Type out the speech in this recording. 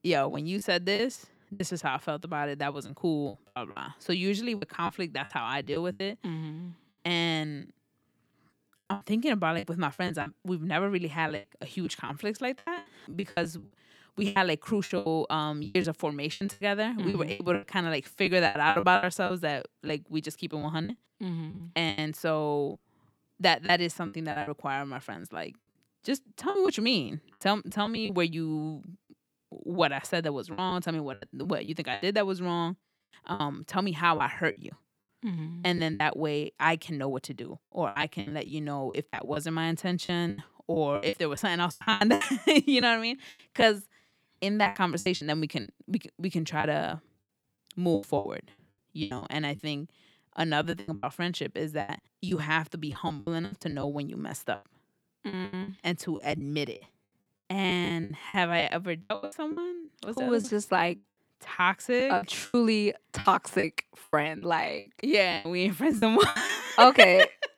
yo when you said this this is how i felt about it that wasn't cool blah blah so usually with conflict that's how i deal with it mm-hmm. And I'm thinking about like with my friends, I've, we've never really had like a huge conflict like that because we had like crucial um, years of formation together. Mm-hmm. We were able to kind of like figure that out about ourselves that like we just keep it 100. Mm-hmm. And so that that is something that I require of my friends like just tell me what you mean. Tell, tell me where you what I said that was wrong. tell me what, what you think I did that was wrong. Um, tell me how I hurt you. Mm-hmm. and then that way i can know what to do or i can let you know if that wasn't my intention or if there was something else behind that you know what i mean cuz in that conversation then we can we, we can try to move forward you know and i think another thing about friendship is that you have to be humble enough to know when you messed up mm. and to admit it and have i ever dealt with someone with who those? was just like toxic a truly toxic friend like yeah we ain't friends anymore. okay